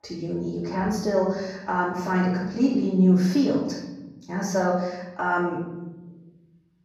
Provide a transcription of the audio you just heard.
to uni you can still um, find a completely new field yeah so um,